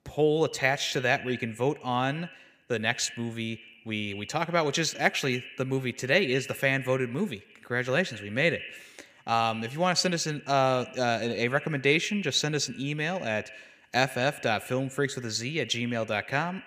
poll attached to that where you can vote on the next movie we we talk about which is actually the movie today is the fan voted movie congratulations we made it um, if you want to send us an, uh, uh, a recommendation just send us an email at ff.filmfreakswithaz at gmail.com